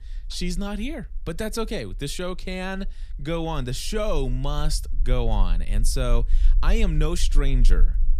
she's not here. But that's okay. The show can go on. The show must go on. And so I am no stranger